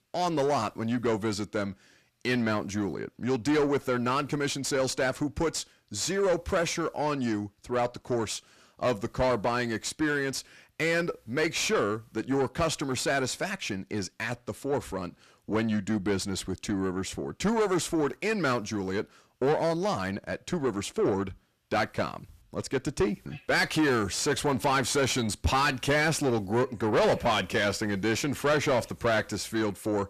on the lot when you go visit them. In Mount Juliet. You'll deal with their non commissioned sales staff who puts zero pressure on you throughout the course of the car buying experience and make sure that your customer satisfaction is at the forefront when you do business with Two Rivers Ford. Two Rivers Ford in Mount Juliet or online at tworiversford.com. Let's get to tea. Back here, 615 Sessions Podcast, little gr- gorilla podcasting edition, fresh off the practice field for.